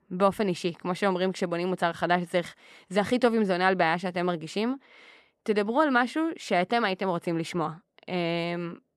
באופן אישי, כמו שאומרים כשבונים מוצר חדש, צריך... זה הכי טוב אם זה עונה על בעיה שאתם מרגישים. תדברו על משהו שאתם הייתם רוצים לשמוע. Um,